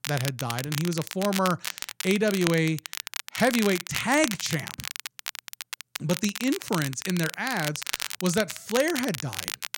that had died and he was a former awa heavyweight tag champ but the inference in their ads was that Flair had died.